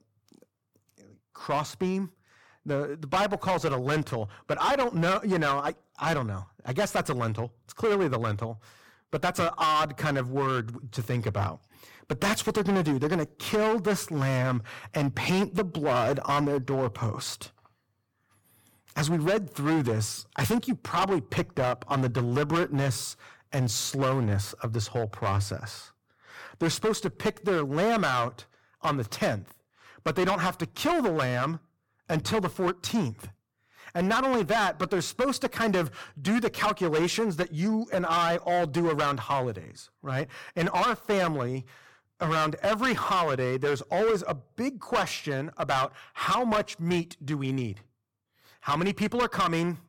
crossbeam the, the bible calls it a lentil but i don't know you know I, I don't know i guess that's a lentil it's clearly the lentil but that's an odd kind of word to think about but that's what they're going to do they're going to kill this lamb and paint the blood on their doorpost as we read through this i think you probably picked up on the deliberateness and slowness of this whole process. They're supposed to pick their lamb out on the 10th, but they don't have to kill the lamb until the 14th. And not only that, but they're supposed to kind of do the calculations that you and I all do around holidays, right? In our family, around every holiday, there's always a big question about how much meat do we need? How many people are coming?